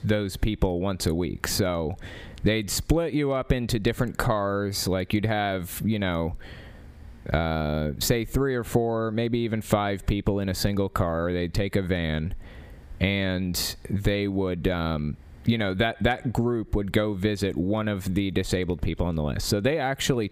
those people once a week. So they'd split you up into different cars, like you'd have, you know. Uh, say three or four maybe even five people in a single car or they'd take a van and they would um, you know that, that group would go visit one of the disabled people on the list so they actually